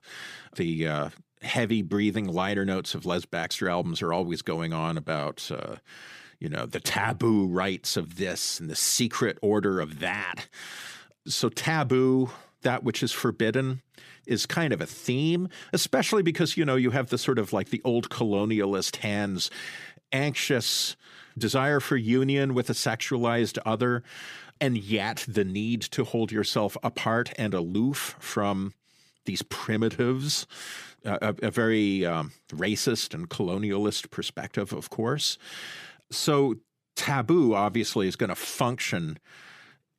The uh, Heavy breathing, lighter notes of Les Baxter albums are always going on about, uh, you know, the taboo rights of this and the secret order of that. So, taboo, that which is forbidden, is kind of a theme, especially because, you know, you have the sort of like the old colonialist hands, anxious desire for union with a sexualized other, and yet the need to hold yourself apart and aloof from these primitives. Uh, a, a very um, racist and colonialist perspective, of course. So, taboo obviously is going to function